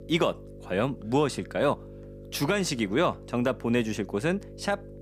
이것, 과연 무엇일까요? 주간식이고요. 정답 보내주실 곳은 샵